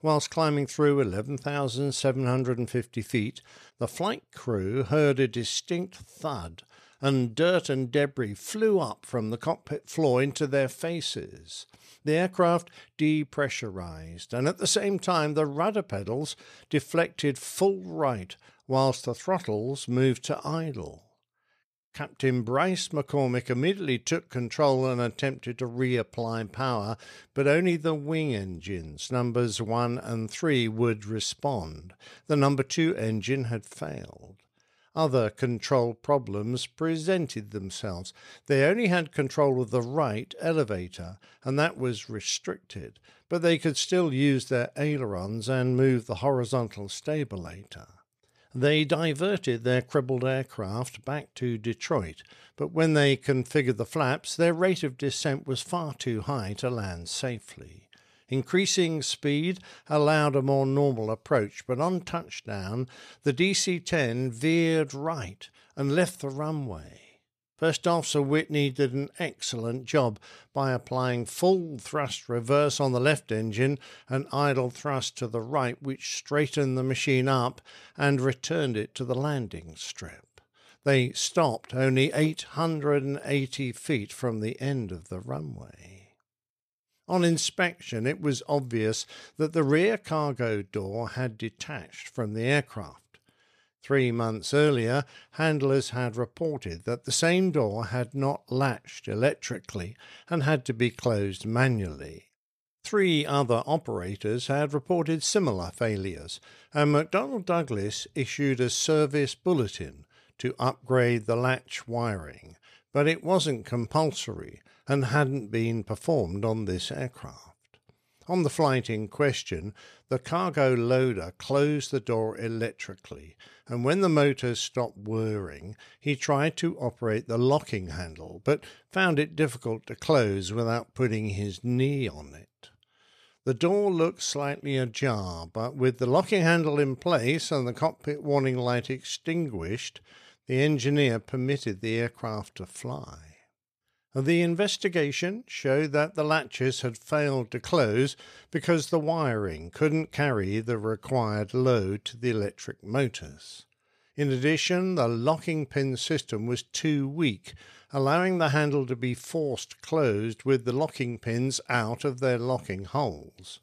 whilst climbing through 11,750 feet, the flight crew heard a distinct thud, and dirt and debris flew up from the cockpit floor into their faces. The aircraft depressurized, and at the same time, the rudder pedals deflected full right whilst the throttles moved to idle. Captain Bryce McCormick immediately took control and attempted to reapply power, but only the wing engines, numbers one and three, would respond. The number two engine had failed. Other control problems presented themselves. They only had control of the right elevator, and that was restricted, but they could still use their ailerons and move the horizontal stabilator. They diverted their crippled aircraft back to Detroit, but when they configured the flaps, their rate of descent was far too high to land safely. Increasing speed allowed a more normal approach, but on touchdown, the DC 10 veered right and left the runway. First Officer Whitney did an excellent job by applying full thrust reverse on the left engine and idle thrust to the right, which straightened the machine up and returned it to the landing strip. They stopped only 880 feet from the end of the runway. On inspection, it was obvious that the rear cargo door had detached from the aircraft. Three months earlier, handlers had reported that the same door had not latched electrically and had to be closed manually. Three other operators had reported similar failures, and McDonnell Douglas issued a service bulletin to upgrade the latch wiring, but it wasn't compulsory and hadn't been performed on this aircraft. On the flight in question, the cargo loader closed the door electrically, and when the motors stopped whirring, he tried to operate the locking handle but found it difficult to close without putting his knee on it. The door looked slightly ajar, but with the locking handle in place and the cockpit warning light extinguished, the engineer permitted the aircraft to fly. The investigation showed that the latches had failed to close because the wiring couldn't carry the required load to the electric motors. In addition, the locking pin system was too weak, allowing the handle to be forced closed with the locking pins out of their locking holes.